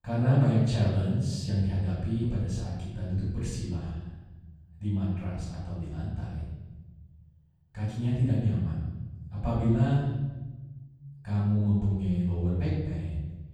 Karena banyak challenge yang dihadapi pada saat kita duduk bersila di matras atau di lantai, kakinya tidak nyaman. Apabila kamu mempunyai lower back pain